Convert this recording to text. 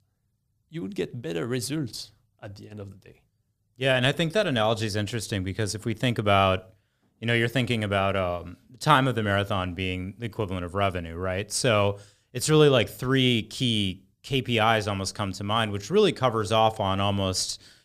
you would get better results at the end of the day. Yeah, and I think that analogy is interesting because if we think about, you know you're thinking about um, the time of the marathon being the equivalent of revenue, right? So it's really like three key kPIs almost come to mind, which really covers off on almost